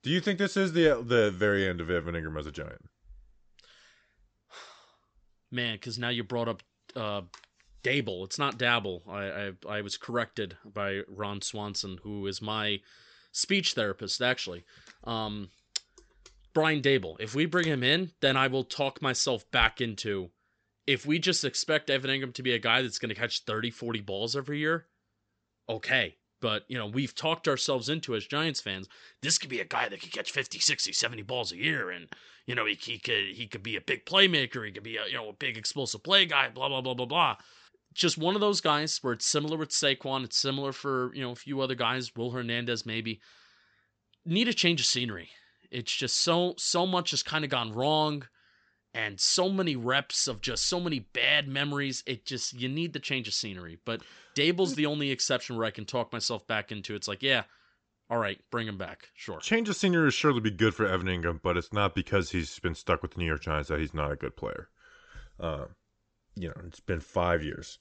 Do you think this is the the very end of Evan Ingram as a Giant? Man, because now you brought up uh, Dable. It's not Dable. I, I I was corrected by Ron Swanson, who is my speech therapist. Actually, um, Brian Dable. If we bring him in, then I will talk myself back into. If we just expect Evan Ingram to be a guy that's gonna catch 30, 40 balls every year, okay. But you know, we've talked ourselves into as Giants fans, this could be a guy that could catch 50, 60, 70 balls a year, and you know, he, he could he could be a big playmaker, he could be a, you know, a big explosive play guy, blah, blah, blah, blah, blah. Just one of those guys where it's similar with Saquon, it's similar for, you know, a few other guys, Will Hernandez maybe. Need a change of scenery. It's just so so much has kind of gone wrong. And so many reps of just so many bad memories. It just you need the change of scenery. But Dable's the only exception where I can talk myself back into it. it's like, yeah, all right, bring him back. Sure. Change of scenery is surely be good for Evan Ingham, but it's not because he's been stuck with the New York Giants that he's not a good player. Uh, you know, it's been five years.